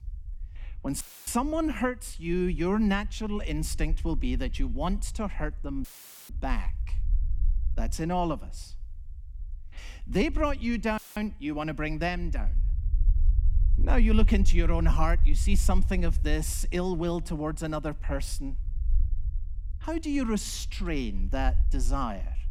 When someone hurts you, your natural instinct will be that you want to hurt them back. That's in all of us. They brought you down, you want to bring them down. Now you look into your own heart, you see something of this ill will towards another person. How do you restrain that desire